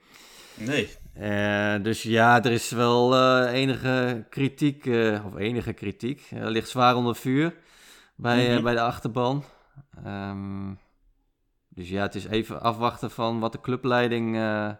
Nee. Uh, dus ja, er is wel uh, enige kritiek, uh, of enige kritiek. Er uh, ligt zwaar onder vuur bij, mm-hmm. uh, bij de achterban. Um, dus ja, het is even afwachten van wat de clubleiding uh,